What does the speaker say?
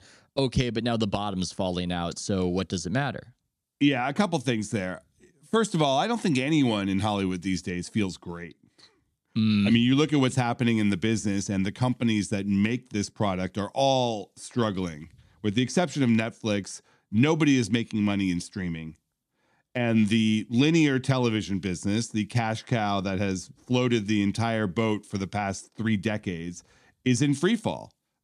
okay but now the bottom's falling out so what does it matter yeah a couple things there first of all i don't think anyone in hollywood these days feels great mm. i mean you look at what's happening in the business and the companies that make this product are all struggling with the exception of netflix Nobody is making money in streaming. And the linear television business, the cash cow that has floated the entire boat for the past three decades, is in free fall.